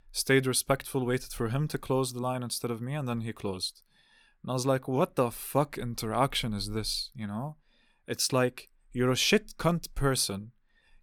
Stayed respectful, waited for him to close the line instead of me, and then he closed. And I was like, what the fuck interaction is this? You know, it's like you're a shit cunt person.